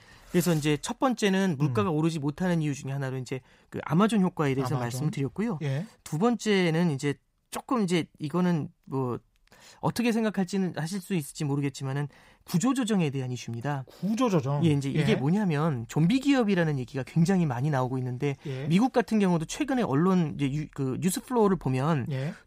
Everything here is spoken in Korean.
그래서 이제 첫 번째는 물가가 음. 오르지 못하는 이유 중에 하나로 이제 그 아마존 효과에 대해서 아, 말씀을 드렸고요. 두 번째는 이제 조금 이제 이거는 뭐 어떻게 생각할지는 하실 수 있을지 모르겠지만은 구조조정에 대한 이슈입니다. 구조조정. 예, 이제 이게 예. 뭐냐면 좀비 기업이라는 얘기가 굉장히 많이 나오고 있는데 예. 미국 같은 경우도 최근에 언론 이제 유, 그 뉴스 플로어를 보면 예.